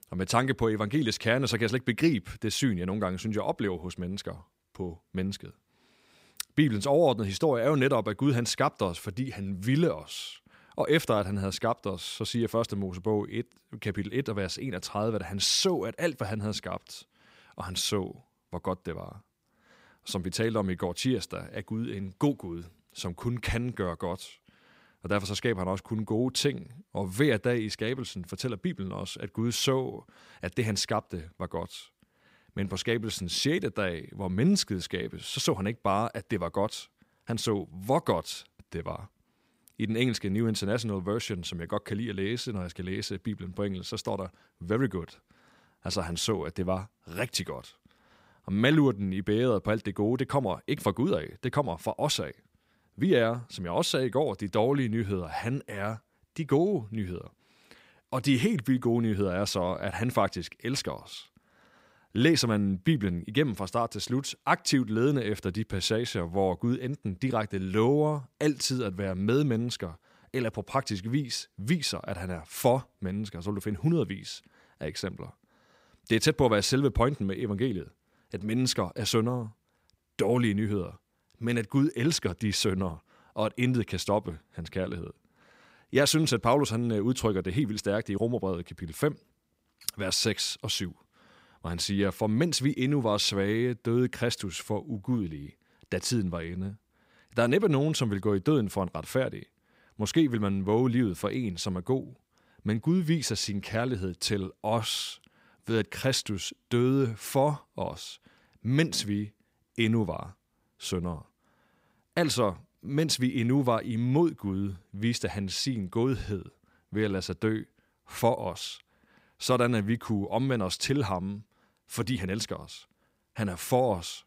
Og med tanke på evangelisk kerne, så kan jeg slet ikke begribe det syn, jeg nogle gange synes, jeg oplever hos mennesker på mennesket. Bibelens overordnede historie er jo netop, at Gud han skabte os, fordi han ville os. Og efter at han havde skabt os, så siger 1. Mosebog 1, kapitel 1, vers 31, at han så, at alt, hvad han havde skabt, og han så, hvor godt det var. Som vi talte om i går tirsdag, er Gud en god Gud, som kun kan gøre godt. Og derfor så skaber han også kun gode ting. Og hver dag i skabelsen fortæller Bibelen også, at Gud så, at det han skabte var godt. Men på skabelsen sjette dag, hvor mennesket skabes, så så han ikke bare, at det var godt. Han så, hvor godt det var. I den engelske New International-version, som jeg godt kan lide at læse, når jeg skal læse Bibelen på engelsk, så står der very good. Altså han så, at det var rigtig godt og i bæret på alt det gode, det kommer ikke fra Gud af, det kommer fra os af. Vi er, som jeg også sagde i går, de dårlige nyheder. Han er de gode nyheder. Og de helt vildt gode nyheder er så, at han faktisk elsker os. Læser man Bibelen igennem fra start til slut, aktivt ledende efter de passager, hvor Gud enten direkte lover altid at være med mennesker, eller på praktisk vis viser, at han er for mennesker, så vil du finde hundredvis af eksempler. Det er tæt på at være selve pointen med evangeliet at mennesker er syndere. Dårlige nyheder. Men at Gud elsker de syndere, og at intet kan stoppe hans kærlighed. Jeg synes, at Paulus han udtrykker det helt vildt stærkt i Romerbrevet kapitel 5, vers 6 og 7. hvor han siger, for mens vi endnu var svage, døde Kristus for ugudelige, da tiden var inde. Der er næppe nogen, som vil gå i døden for en retfærdig. Måske vil man våge livet for en, som er god. Men Gud viser sin kærlighed til os, ved at Kristus døde for os, mens vi endnu var syndere. Altså, mens vi endnu var imod Gud, viste han sin godhed ved at lade sig dø for os, sådan at vi kunne omvende os til ham, fordi han elsker os. Han er for os,